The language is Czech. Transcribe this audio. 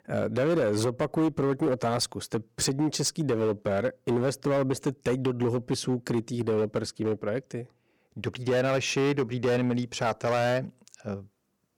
Davide, zopakuji prvotní otázku. Jste přední český developer. Investoval byste teď do dluhopisů krytých developerskými projekty? Dobrý den, Aleši. Dobrý den, milí přátelé.